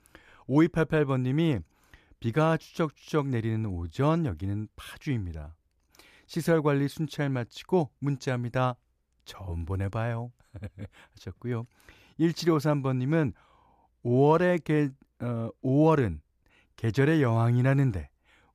5288번님이 비가 추적추적 내리는 오전 여기는 파주입니다. 시설 관리 순찰 마치고 문자합니다. 전음 보내봐요. 하셨고요. 1753번님은 5월에, 게, 어, 5월은 계절의영왕이나는데